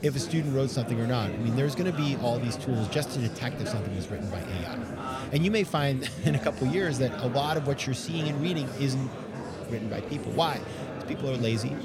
if a student wrote something or not i mean there's going to be all these tools just to detect if something was written by ai and you may find in a couple of years that a lot of what you're seeing and reading isn't written by people why because people are lazy